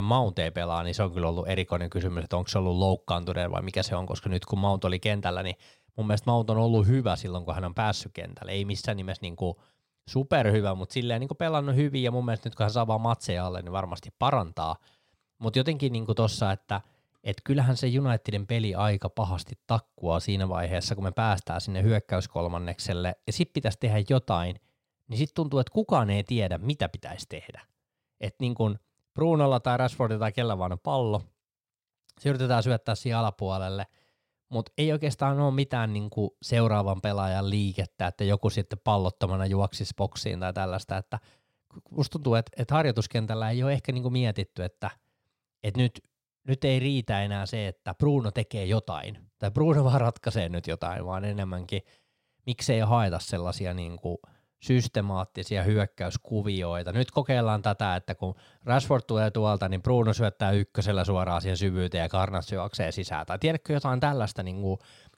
Mount ei pelaa, niin se on kyllä ollut erikoinen kysymys, että onko se ollut loukkaantuneen vai mikä se on, koska nyt kun Mount oli kentällä, niin mun mielestä Mount on ollut hyvä silloin, kun hän on päässyt kentälle, ei missään nimessä niin kuin superhyvä, mutta silleen niinku pelannut hyvin ja mun mielestä nyt, kun hän saa vaan matseja alle, niin varmasti parantaa, mutta jotenkin niinku tossa, että et kyllähän se Unitedin peli aika pahasti takkua siinä vaiheessa, kun me päästään sinne hyökkäyskolmannekselle ja sitten pitäisi tehdä jotain, niin sitten tuntuu, että kukaan ei tiedä, mitä pitäisi tehdä. Että niin Brunolla tai Rashfordilla tai kellä pallo, se syöttää siihen alapuolelle, mutta ei oikeastaan ole mitään niin seuraavan pelaajan liikettä, että joku sitten pallottamana juoksisi boksiin tai tällaista, että Musta tuntuu, että, että harjoituskentällä ei ole ehkä niin mietitty, että, että nyt nyt ei riitä enää se, että Bruno tekee jotain, tai Bruno vaan ratkaisee nyt jotain, vaan enemmänkin miksei haeta sellaisia niin kuin systemaattisia hyökkäyskuvioita. Nyt kokeillaan tätä, että kun Rashford tulee tuolta, niin Bruno syöttää ykkösellä suoraan siihen syvyyteen ja Karnat syöksee sisään. Tai tiedätkö jotain tällaista, niin kuin,